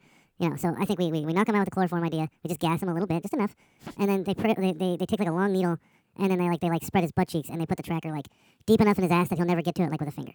you know so i think we we we knock him out with the chloroform idea we just gas him a little bit just enough and then they pr- they they they take like a long needle and then they like they like spread his butt cheeks and they put the tracker like deep enough in his ass that he'll never get to it like with a finger.